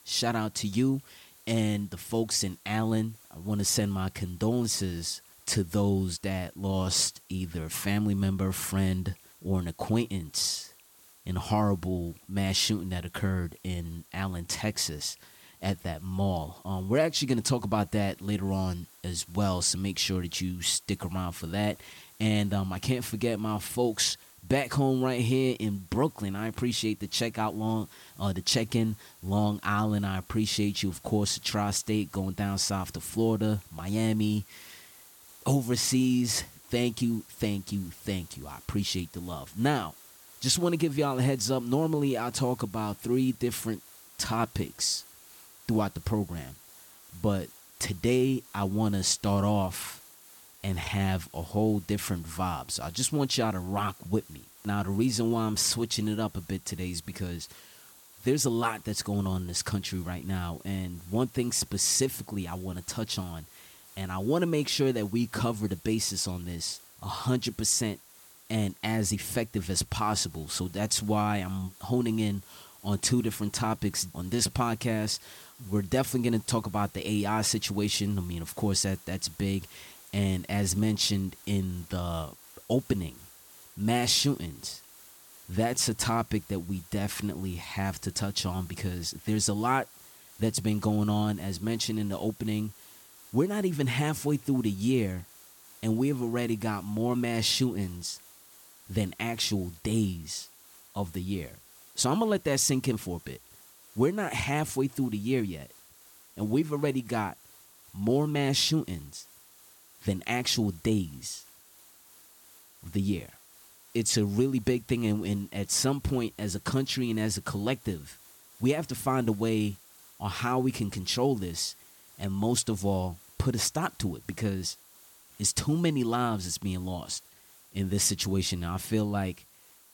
Shout out to you and the folks in Allen. I want to send my condolences to those that lost either a family member, friend, or an acquaintance in a horrible mass shooting that occurred in Allen, Texas. At that mall. Um, we're actually going to talk about that later on as well. So make sure that you stick around for that. And, um, I can't forget my folks back home right here in Brooklyn. I appreciate the checkout long, uh, the check in Long Island. I appreciate you. Of course, the tri state going down south to Florida, Miami, overseas. Thank you. Thank you. Thank you. I appreciate the love. Now just want to give y'all a heads up. Normally I talk about three different topics. Throughout the program. But today I want to start off and have a whole different vibe. So I just want y'all to rock with me. Now, the reason why I'm switching it up a bit today is because there's a lot that's going on in this country right now. And one thing specifically I want to touch on, and I want to make sure that we cover the basis on this a hundred percent. And as effective as possible. So that's why I'm honing in on two different topics on this podcast. We're definitely going to talk about the AI situation. I mean, of course that that's big. And as mentioned in the opening mass shootings, that's a topic that we definitely have to touch on because there's a lot that's been going on. As mentioned in the opening, we're not even halfway through the year and we have already got more mass shootings. Than actual days of the year. So I'm gonna let that sink in for a bit. We're not halfway through the year yet, and we've already got more mass shootings than actual days of the year. It's a really big thing, and, and at some point, as a country and as a collective, we have to find a way on how we can control this and most of all, put a stop to it because it's too many lives that's being lost. In this situation, I feel like